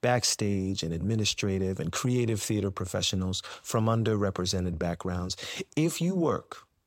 backstage and administrative and creative theater professionals from underrepresented backgrounds. If you work